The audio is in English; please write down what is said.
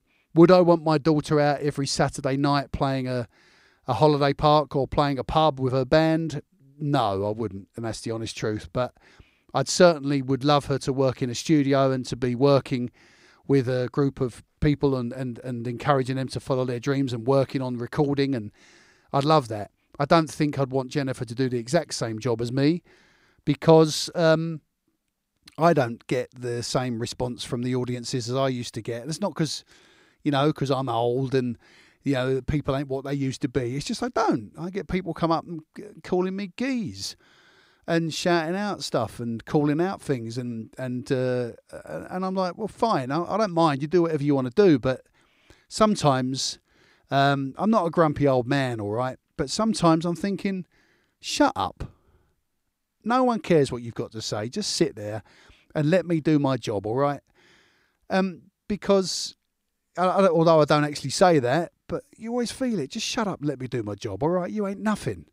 would I want my daughter out every Saturday night playing a, a holiday park or playing a pub with her band? No, I wouldn't, and that's the honest truth. But I'd certainly would love her to work in a studio and to be working with a group of people and and, and encouraging them to follow their dreams and working on recording and I'd love that. I don't think I'd want Jennifer to do the exact same job as me because um, I don't get the same response from the audiences as I used to get. It's not because, you know, because I'm old and, you know, people ain't what they used to be. It's just I don't. I get people come up and g- calling me geese and shouting out stuff and calling out things. And, and, uh, and I'm like, well, fine, I, I don't mind. You do whatever you want to do. But sometimes um, I'm not a grumpy old man, all right? But sometimes I'm thinking, shut up. No one cares what you've got to say. Just sit there and let me do my job. All right? Um, because I, I don't, although I don't actually say that, but you always feel it. Just shut up. And let me do my job. All right? You ain't nothing.